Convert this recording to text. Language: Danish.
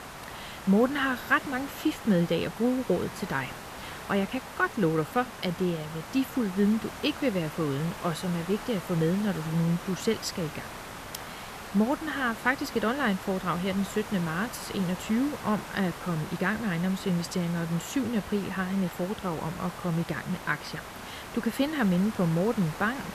Morten har ret mange fif med i dag og gode råd til dig. Og jeg kan godt love dig for, at det er værdifuld viden, du ikke vil være foruden, og som er vigtig at få med, når du nu du selv skal i gang. Morten har faktisk et online foredrag her den 17. marts 2021 om at komme i gang med ejendomsinvesteringer, og den 7. april har han et foredrag om at komme i gang med aktier. Du kan finde ham inde på